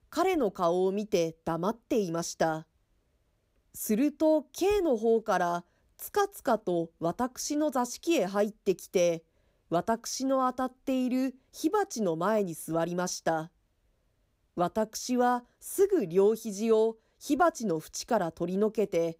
彼の顔を見て黙っていました。すると、K の方からつかつかと私の座敷へ入ってきて、私の当たっている火鉢の前に座りました。私はすぐ両肘を火鉢の縁から取り除けて